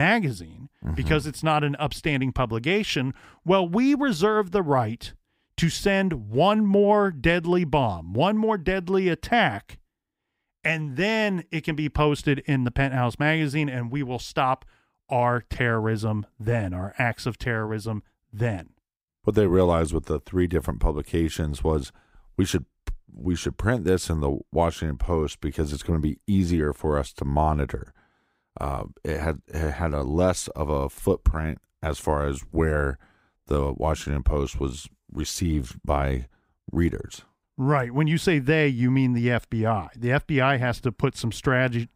mm-hmm. because it's not an upstanding publication, well, we reserve the right to send one more deadly bomb, one more deadly attack, and then it can be posted in the Penthouse Magazine and we will stop our terrorism then our acts of terrorism then what they realized with the three different publications was we should we should print this in the washington post because it's going to be easier for us to monitor uh, it had it had a less of a footprint as far as where the washington post was received by readers right when you say they you mean the fbi the fbi has to put some